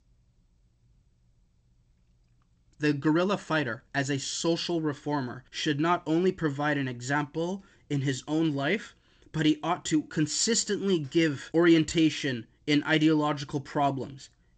The guerrilla fighter, as a social reformer, should not only provide an example in his own life, but he ought to consistently give orientation in ideological problems,